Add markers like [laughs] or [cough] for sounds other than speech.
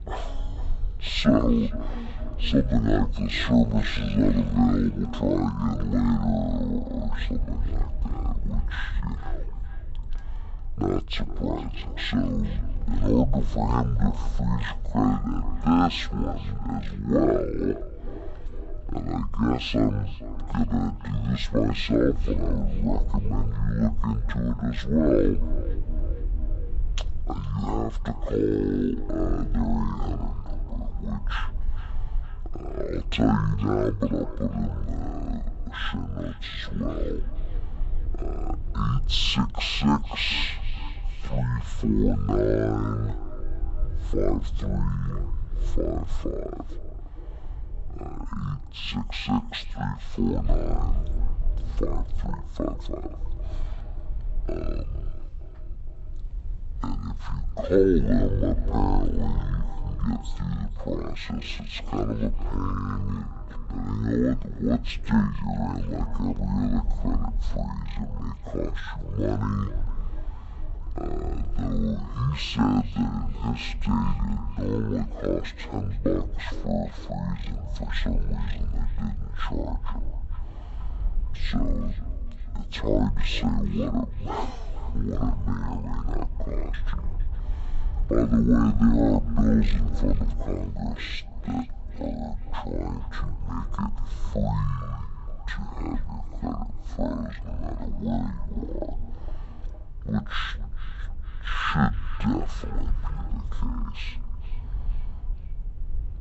[laughs] so something like the services is not available. Try again later, or, or something like that, which you know, not surprising. So in order for him to freeze credit at this one as well, and I guess I'm gonna do this myself, and I would recommend you look into it as well. Uh, you have to call uh, their 800 number, which. Uh, i'll tell you now but i'll put it in the show notes as well 866 349 5355 866 349 5355 and if you call them apparently you can get through the process it's kind of a pain it, depending on what, what state you're in like every other credit freeze it may cost you money uh, though he said that in his state it normally costs 10 bucks for a freeze and for some reason they didn't charge him so It's hard to say what it what it may or may not cost you. By the way, there are bills in front of Congress that are trying to make it free to have your credit froze no matter where you are, which should definitely be the case. Uh,